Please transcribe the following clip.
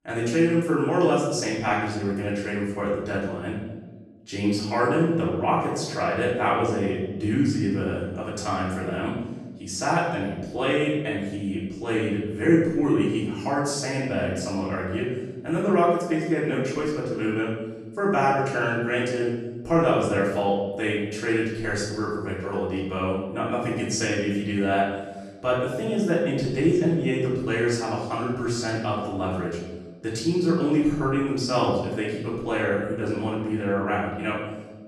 and they traded him for more or less the same package they were going to trade him for at the deadline. James Harden, the Rockets tried it. That was a doozy of a, of a time for them. He sat, then he played, and he played very poorly. He hard sandbagged, some would argue. And then the Rockets basically had no choice but to move him for a bad return. Granted, Part of that was their fault. They traded Karis LeBert for Victor Oladipo. No, nothing can save you if you do that. But the thing is that in today's NBA, the players have 100% of the leverage. The teams are only hurting themselves if they keep a player who doesn't want to be there around. You know,